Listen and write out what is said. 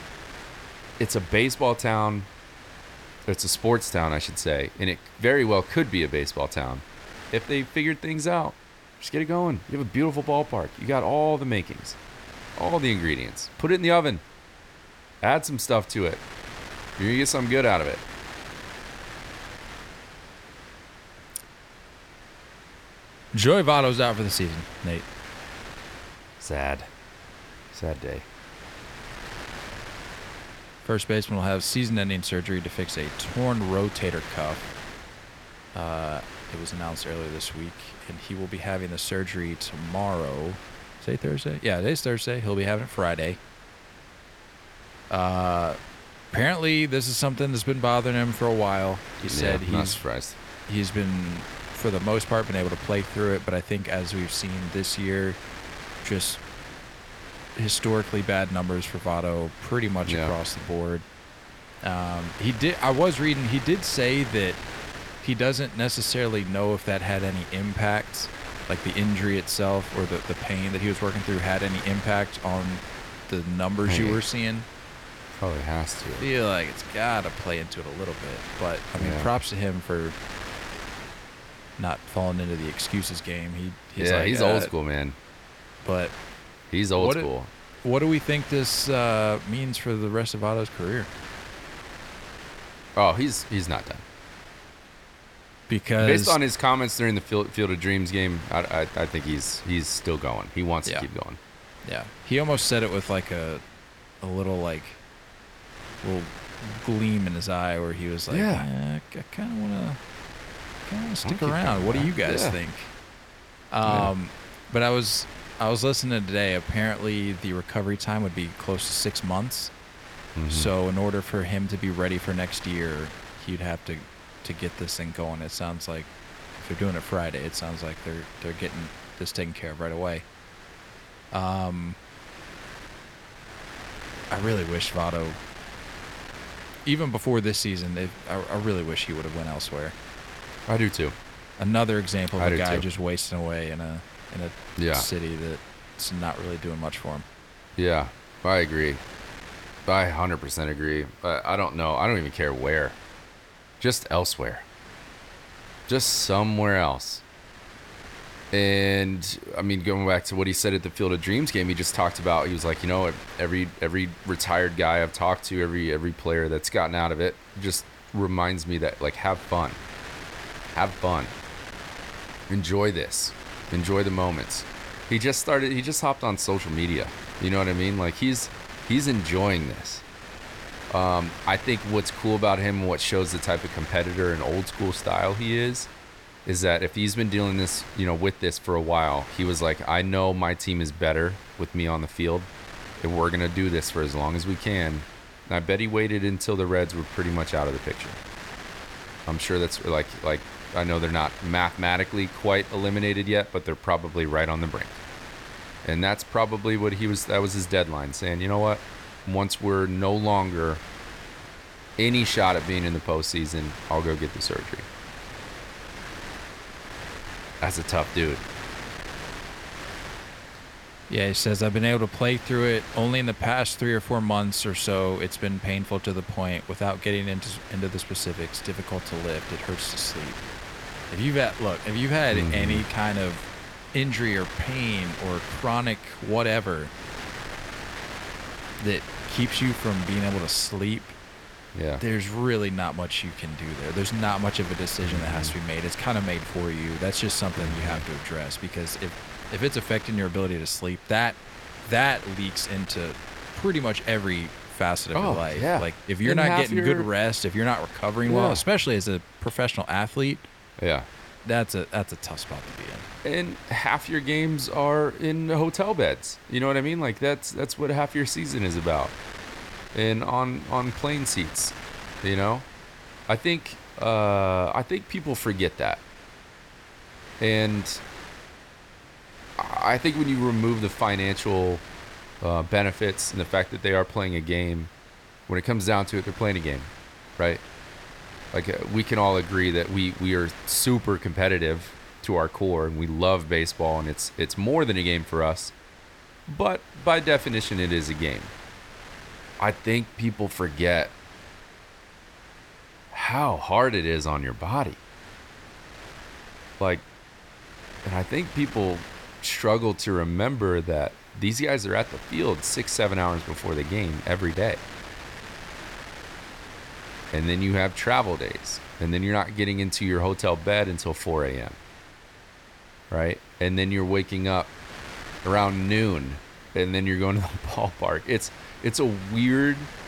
it's a baseball town. it's a sports town, i should say, and it very well could be a baseball town. if they figured things out, just get it going. you have a beautiful ballpark. you got all the makings. all the ingredients. put it in the oven. Add some stuff to it. You're gonna get some good out of it. Joy Votto's out for the season. Nate. Sad. Sad day. First baseman will have season-ending surgery to fix a torn rotator cuff. Uh, it was announced earlier this week, and he will be having the surgery tomorrow. Say Thursday. Yeah, today's Thursday. He'll be having it Friday. Uh apparently this is something that's been bothering him for a while he said yeah, he's he's been for the most part been able to play through it but I think as we've seen this year just historically bad numbers for Vado pretty much yeah. across the board um he did I was reading he did say that he doesn't necessarily know if that had any impact like the injury itself or the, the pain that he was working through had any impact on the numbers hey. you were seeing probably has to i feel like it's got to play into it a little bit but i mean yeah. props to him for not falling into the excuses game he he's yeah like, he's uh, old school man but he's old what school do, what do we think this uh, means for the rest of otto's career oh he's he's not done because based on his comments during the field, field of dreams game I, I i think he's he's still going he wants yeah. to keep going yeah he almost said it with like a a little like little gleam in his eye where he was like yeah. eh, i kind of want to kind of want to stick around what back. do you guys yeah. think um, yeah. but i was i was listening to today apparently the recovery time would be close to six months mm-hmm. so in order for him to be ready for next year he'd have to to get this thing going it sounds like if they're doing it friday it sounds like they're they're getting this taken care of right away um i really wish Votto even before this season I, I really wish he would have went elsewhere i do too another example of I a guy too. just wasting away in a in a yeah. city that's not really doing much for him yeah i agree i 100% agree i, I don't know i don't even care where just elsewhere just somewhere else and i mean going back to what he said at the field of dreams game he just talked about he was like you know every every retired guy i've talked to every every player that's gotten out of it just reminds me that like have fun have fun enjoy this enjoy the moments he just started he just hopped on social media you know what i mean like he's he's enjoying this um i think what's cool about him and what shows the type of competitor and old school style he is is that if he's been dealing this you know with this for a while he was like i know my team is better with me on the field and we're gonna do this for as long as we can and i bet he waited until the reds were pretty much out of the picture i'm sure that's like like i know they're not mathematically quite eliminated yet but they're probably right on the brink and that's probably what he was that was his deadline saying you know what once we're no longer any shot at being in the postseason i'll go get the surgery that's a tough dude. Yeah, he says I've been able to play through it only in the past three or four months or so. It's been painful to the point without getting into into the specifics. Difficult to lift. It hurts to sleep. If you've at look, if you've had mm-hmm. any kind of injury or pain or chronic whatever that keeps you from being able to sleep. Yeah. there's really not much you can do there there's not much of a decision mm-hmm. that has to be made it's kind of made for you that's just something mm-hmm. you have to address because if if it's affecting your ability to sleep that that leaks into pretty much every facet of oh, your life yeah. like if you're and not getting your, good rest if you're not recovering yeah. well especially as a professional athlete yeah that's a that's a tough spot to be in and half your games are in hotel beds you know what i mean like that's that's what half your season is about and on on plane seats, you know, I think uh I think people forget that, and I think when you remove the financial uh benefits and the fact that they are playing a game, when it comes down to it, they're playing a game, right? Like we can all agree that we we are super competitive to our core, and we love baseball, and it's it's more than a game for us, but by definition, it is a game. I think people forget how hard it is on your body. Like, and I think people struggle to remember that these guys are at the field six, seven hours before the game every day. And then you have travel days, and then you're not getting into your hotel bed until 4 a.m., right? And then you're waking up around noon. And then you're going to the ballpark. It's it's a weird,